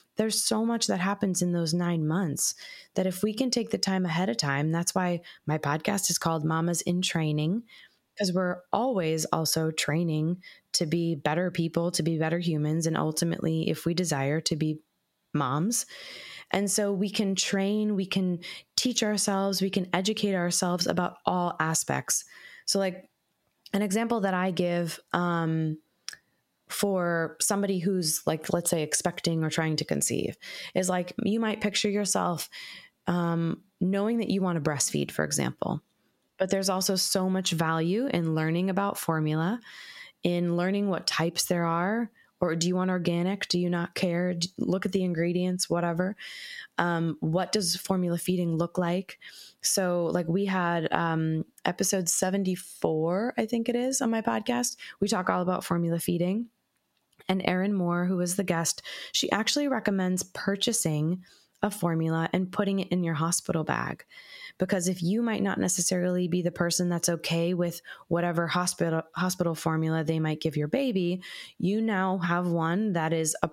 there's so much that happens in those nine months that if we can take the time ahead of time that's why my podcast is called mamas in training because we're always also training to be better people to be better humans and ultimately if we desire to be moms and so we can train we can teach ourselves we can educate ourselves about all aspects so like an example that i give um, for somebody who's like let's say expecting or trying to conceive is like you might picture yourself um, knowing that you want to breastfeed, for example, but there's also so much value in learning about formula, in learning what types there are, or do you want organic? Do you not care? You, look at the ingredients, whatever. Um, what does formula feeding look like? So, like we had um, episode 74, I think it is, on my podcast. We talk all about formula feeding. And Erin Moore, who was the guest, she actually recommends purchasing. A formula and putting it in your hospital bag because if you might not necessarily be the person that's okay with whatever hospital hospital formula they might give your baby you now have one that is